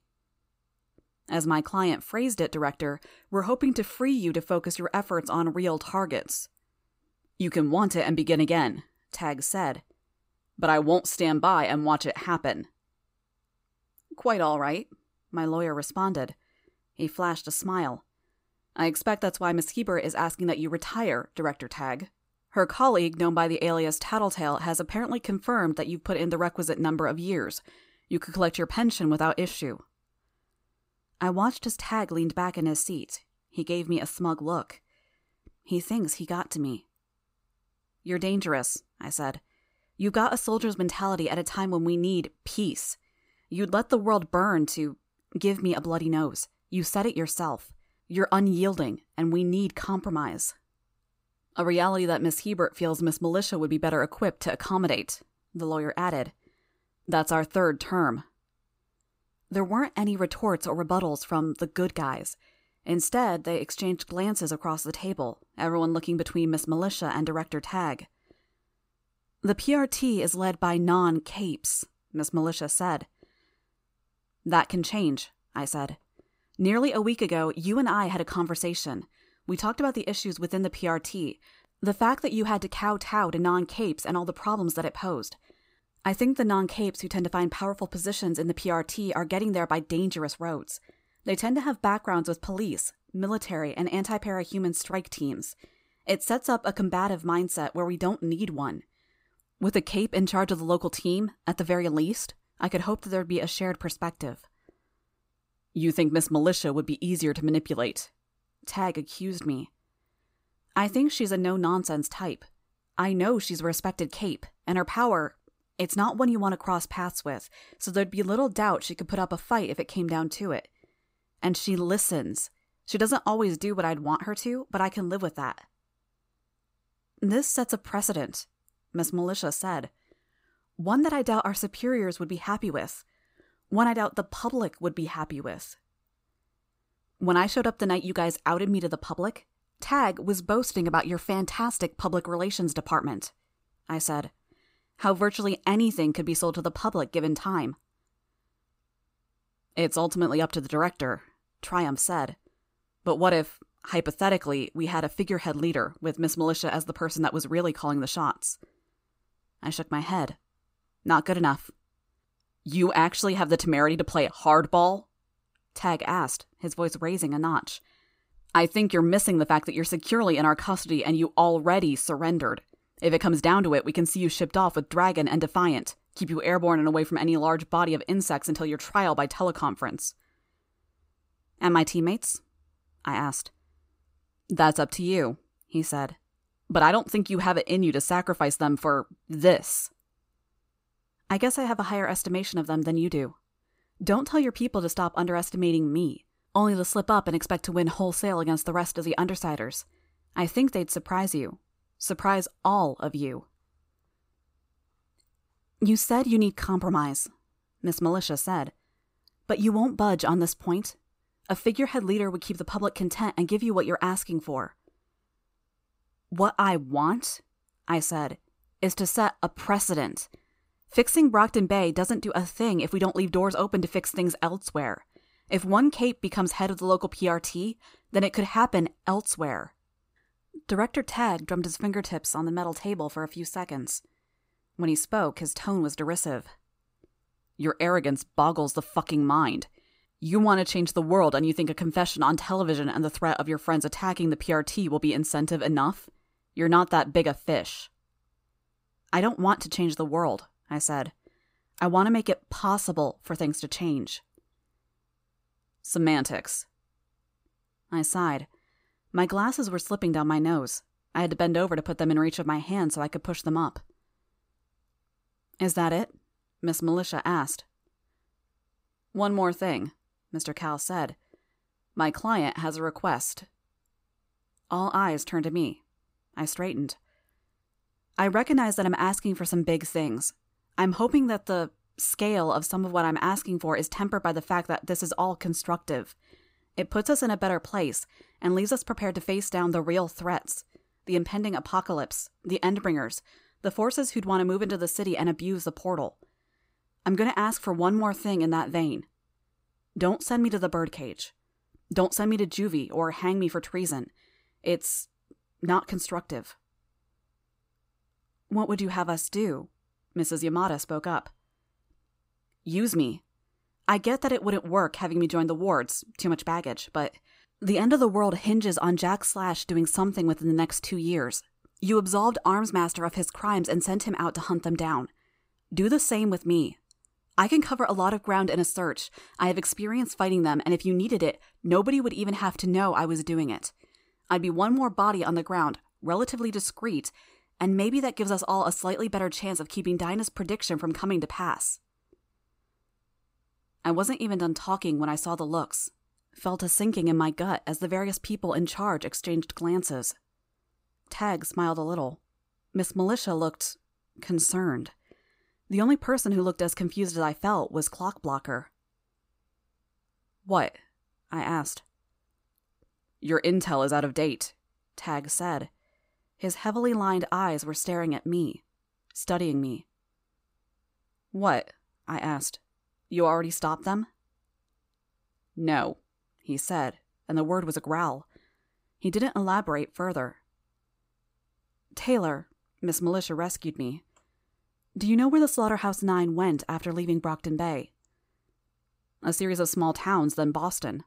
as my client phrased it, director, we're hoping to free you to focus your efforts on real targets." "you can want it and begin again," tags said. "but i won't stand by and watch it happen." "quite all right," my lawyer responded he flashed a smile. "i expect that's why miss heber is asking that you retire, director tag. her colleague, known by the alias tattletale, has apparently confirmed that you've put in the requisite number of years. you could collect your pension without issue." i watched as tag leaned back in his seat. he gave me a smug look. "he thinks he got to me." "you're dangerous," i said. "you've got a soldier's mentality at a time when we need peace. you'd let the world burn to give me a bloody nose. You said it yourself. You're unyielding, and we need compromise. A reality that Miss Hebert feels Miss Militia would be better equipped to accommodate, the lawyer added. That's our third term. There weren't any retorts or rebuttals from the good guys. Instead, they exchanged glances across the table, everyone looking between Miss Militia and Director Tag. The PRT is led by non capes, Miss Militia said. That can change, I said. Nearly a week ago, you and I had a conversation. We talked about the issues within the PRT, the fact that you had to kowtow to non-Capes and all the problems that it posed. I think the non-Capes who tend to find powerful positions in the PRT are getting there by dangerous roads. They tend to have backgrounds with police, military, and anti-parahuman strike teams. It sets up a combative mindset where we don't need one. With a Cape in charge of the local team, at the very least, I could hope that there'd be a shared perspective. You think Miss Militia would be easier to manipulate? Tag accused me. I think she's a no nonsense type. I know she's a respected cape, and her power. it's not one you want to cross paths with, so there'd be little doubt she could put up a fight if it came down to it. And she listens. She doesn't always do what I'd want her to, but I can live with that. This sets a precedent, Miss Militia said. One that I doubt our superiors would be happy with. One I doubt the public would be happy with. When I showed up the night you guys outed me to the public, Tag was boasting about your fantastic public relations department, I said. How virtually anything could be sold to the public given time. It's ultimately up to the director, Triumph said. But what if, hypothetically, we had a figurehead leader with Miss Militia as the person that was really calling the shots? I shook my head. Not good enough. You actually have the temerity to play hardball? Tag asked, his voice raising a notch. I think you're missing the fact that you're securely in our custody and you already surrendered. If it comes down to it, we can see you shipped off with Dragon and Defiant, keep you airborne and away from any large body of insects until your trial by teleconference. And my teammates? I asked. That's up to you, he said. But I don't think you have it in you to sacrifice them for this. I guess I have a higher estimation of them than you do. Don't tell your people to stop underestimating me, only to slip up and expect to win wholesale against the rest of the undersiders. I think they'd surprise you, surprise all of you. You said you need compromise, Miss Militia said. But you won't budge on this point. A figurehead leader would keep the public content and give you what you're asking for. What I want, I said, is to set a precedent. Fixing Brockton Bay doesn't do a thing if we don't leave doors open to fix things elsewhere. If one cape becomes head of the local PRT, then it could happen elsewhere. Director Ted drummed his fingertips on the metal table for a few seconds. When he spoke, his tone was derisive. Your arrogance boggles the fucking mind. You want to change the world and you think a confession on television and the threat of your friends attacking the PRT will be incentive enough? You're not that big a fish. I don't want to change the world. I said. I want to make it possible for things to change. Semantics. I sighed. My glasses were slipping down my nose. I had to bend over to put them in reach of my hand so I could push them up. Is that it? Miss Militia asked. One more thing, Mr. Cal said. My client has a request. All eyes turned to me. I straightened. I recognize that I'm asking for some big things i'm hoping that the scale of some of what i'm asking for is tempered by the fact that this is all constructive it puts us in a better place and leaves us prepared to face down the real threats the impending apocalypse the endbringers the forces who'd want to move into the city and abuse the portal i'm going to ask for one more thing in that vein don't send me to the birdcage don't send me to juvie or hang me for treason it's not constructive what would you have us do Mrs. Yamada spoke up. Use me. I get that it wouldn't work having me join the wards, too much baggage, but the end of the world hinges on Jack Slash doing something within the next two years. You absolved Armsmaster of his crimes and sent him out to hunt them down. Do the same with me. I can cover a lot of ground in a search. I have experience fighting them, and if you needed it, nobody would even have to know I was doing it. I'd be one more body on the ground, relatively discreet. And maybe that gives us all a slightly better chance of keeping Dinah's prediction from coming to pass. I wasn't even done talking when I saw the looks, felt a sinking in my gut as the various people in charge exchanged glances. Tag smiled a little. Miss Militia looked concerned. The only person who looked as confused as I felt was Clockblocker. What? I asked. Your intel is out of date, Tag said. His heavily lined eyes were staring at me, studying me. What? I asked. You already stopped them? No, he said, and the word was a growl. He didn't elaborate further. Taylor, Miss Militia rescued me. Do you know where the Slaughterhouse Nine went after leaving Brockton Bay? A series of small towns, then Boston,